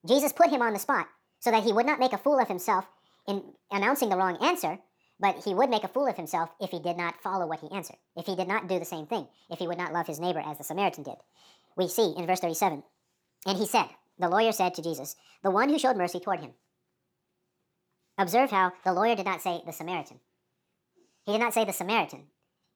Jesus put him on the spot so that he would not make a fool of himself in announcing the wrong answer but he would make a fool of himself if he did not follow what he answered if he did not do the same thing, if he would not love his neighbor as the Samaritan did. We see in verse 37 And he said, the lawyer said to Jesus, the one who showed mercy toward him. Observe how the lawyer did not say the Samaritan. He did not say the Samaritan.